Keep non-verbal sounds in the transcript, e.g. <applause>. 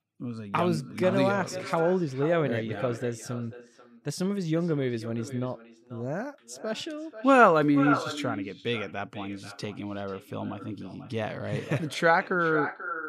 It was a I was was gonna Leo, ask how old is Leo in it right, because yeah. there's some there's some of his younger movies when he's not. That special? Well, I mean, he's just trying to get big at that point. He's just taking whatever film I think he could get, right? <laughs> the Tracker